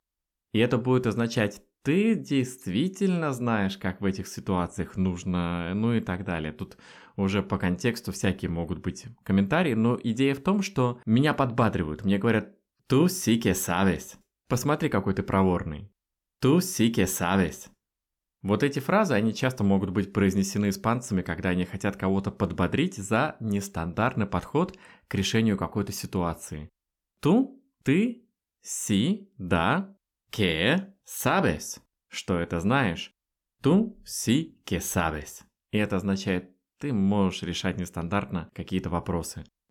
И это будет означать... Ты действительно знаешь, как в этих ситуациях нужно, ну и так далее. Тут уже по контексту всякие могут быть комментарии, но идея в том, что меня подбадривают. Мне говорят: Тусике савесь. Si Посмотри, какой ты проворный. Тусике савес. Si вот эти фразы, они часто могут быть произнесены испанцами, когда они хотят кого-то подбодрить за нестандартный подход к решению какой-то ситуации: ТУ, ты, си, да. ке, Sabes, что это знаешь. Tu sí que sabes. И это означает, ты можешь решать нестандартно какие-то вопросы.